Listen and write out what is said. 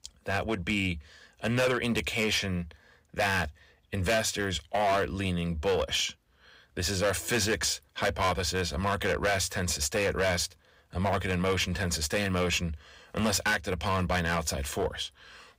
that would be another indication that. Investors are leaning bullish. This is our physics hypothesis. A market at rest tends to stay at rest. A market in motion tends to stay in motion unless acted upon by an outside force.